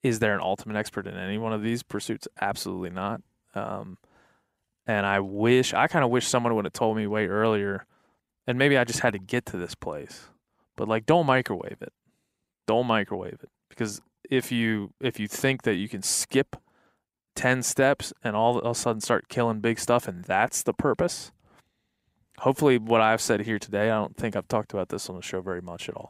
is there an ultimate expert in any one of these pursuits? Absolutely not. Um, and I wish I kind of wish someone would have told me way earlier. And maybe I just had to get to this place. But like, don't microwave it. Don't microwave it because if you if you think that you can skip ten steps and all of a sudden start killing big stuff and that's the purpose. Hopefully, what I've said here today, I don't think I've talked about this on the show very much at